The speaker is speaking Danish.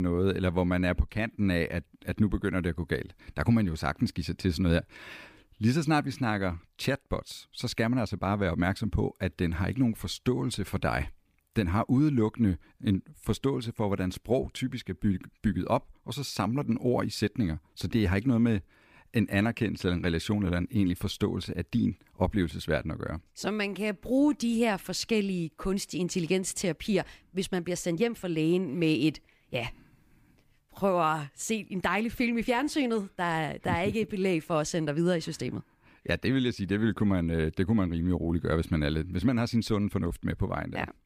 noget, eller hvor man er på kanten af, at, at nu begynder det at gå galt, der kunne man jo sagtens give sig til sådan noget her. Lige så snart vi snakker chatbots, så skal man altså bare være opmærksom på, at den har ikke nogen forståelse for dig. Den har udelukkende en forståelse for, hvordan sprog typisk er bygget op, og så samler den ord i sætninger. Så det har ikke noget med en anerkendelse eller en relation eller en egentlig forståelse af din oplevelsesverden at gøre. Så man kan bruge de her forskellige kunstig intelligensterapier, hvis man bliver sendt hjem for lægen med et ja, prøv at se en dejlig film i fjernsynet. Der, der, er ikke et belæg for at sende dig videre i systemet. Ja, det vil jeg sige. Det, vil, kunne, man, det kunne man rimelig roligt gøre, hvis man, lidt, hvis man har sin sunde fornuft med på vejen. Der. Ja.